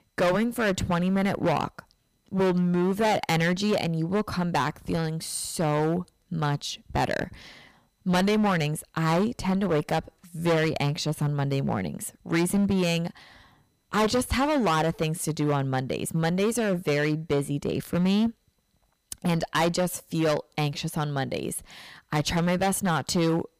Going for a 20-minute walk will move that energy and you will come back feeling so much better. Monday mornings, I tend to wake up very anxious on Monday mornings. Reason being I just have a lot of things to do on Mondays. Mondays are a very busy day for me, and I just feel anxious on Mondays. I try my best not to,